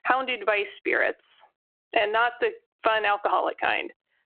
hounded by spirits and not the fun alcoholic kind.